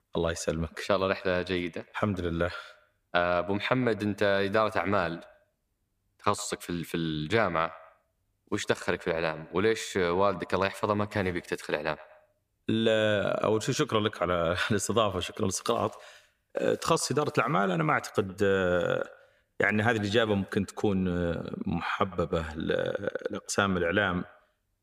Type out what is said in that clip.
الله يسلمك ان شاء الله رحله جيده الحمد لله ابو محمد انت اداره اعمال تخصصك في في الجامعه وإيش دخلك في الاعلام وليش والدك الله يحفظه ما كان يبيك تدخل اعلام اول شيء شكرا لك على الاستضافه شكرا لسقراط تخصص إدارة الأعمال أنا ما أعتقد يعني هذه الإجابة ممكن تكون محببة لأقسام الإعلام